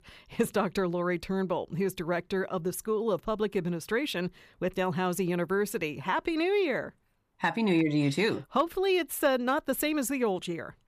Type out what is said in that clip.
is Dr. Laurie Turnbull, who's director of the School of Public Administration with Dalhousie University. Happy New Year! Happy New Year to you too. Hopefully, it's uh, not the same as the old year.